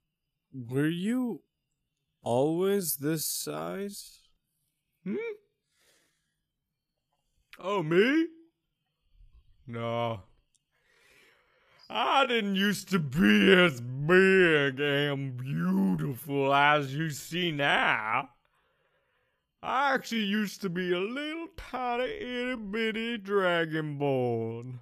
were you always this size? Hmm? Oh, me? No. I didn't used to be as big and beautiful as you see now. I actually used to be a little tiny itty bitty dragonborn,